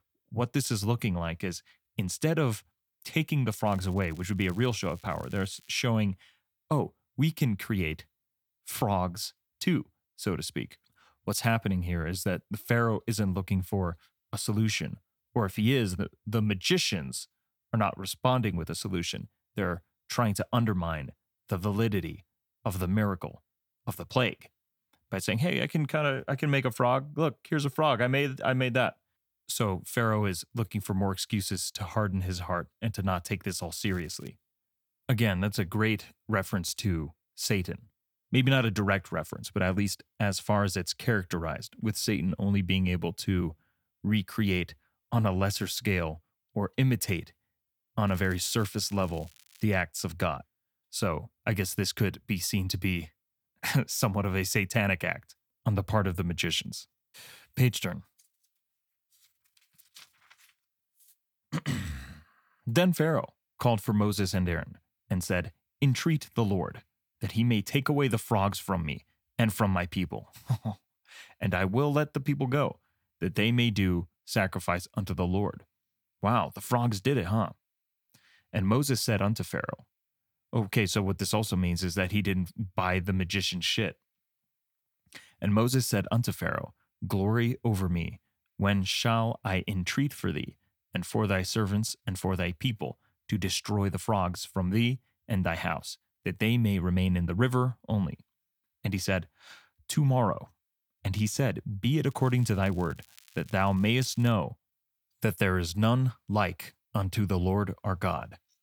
what this is looking like is instead of taking the frogs away which would be a real show of power they're showing oh we can create frogs too so to speak what's happening here is that the pharaoh isn't looking for a solution or if he is the, the magicians are not responding with a solution they're trying to undermine the validity of the miracle of the plague by saying hey i can kind of i can make a frog look here's a frog i made i made that so, Pharaoh is looking for more excuses to harden his heart and to not take this all seriously. Again, that's a great reference to Satan. Maybe not a direct reference, but at least as far as it's characterized, with Satan only being able to recreate on a lesser scale or imitate on a very surface level the acts of God. So, I guess this could be seen to be somewhat of a satanic act on the part of the magicians. Page turn. Then Pharaoh called for Moses and Aaron and said, "Entreat the Lord that he may take away the frogs from me and from my people, and I will let the people go that they may do sacrifice unto the Lord." Wow, the frogs did it, huh? And Moses said unto Pharaoh, okay, so what this also means is that he didn't buy the magician shit. And Moses said unto Pharaoh, "Glory over me, when shall I entreat for thee?" And for thy servants and for thy people to destroy the frogs from thee and thy house, that they may remain in the river only. And he said, To morrow. And he said, Be it according to thy word, that thou mayest know that there is none like unto the Lord our God.